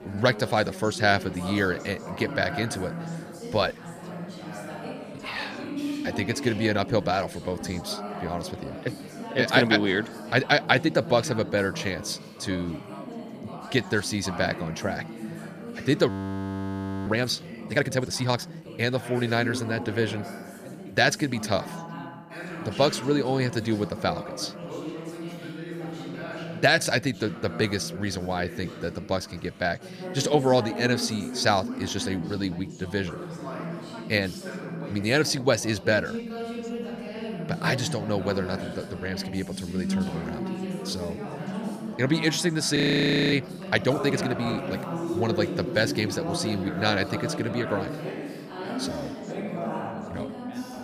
rectify the first half of the year and, and get back into it, but yeah, I think it's going to be an uphill battle for both teams, to be honest with you. It- it's gonna be I, weird. I I think the Bucks have a better chance to get their season back on track. I think the Rams, they got to contend with the Seahawks and the 49ers in that division. That's gonna to be tough. The Bucs really only have to deal with the Falcons. That's I think the, the biggest reason why I think that the Bucks can get back. Just overall, the NFC South is just a really weak division. And I mean the NFC West is better. But I just don't know whether or not the, the Rams can be able to really turn it around. So it'll be interesting to see. I don't think it's going to be like one of like the best games that we'll see in Week Nine. I think it's going to be a grind. So you know,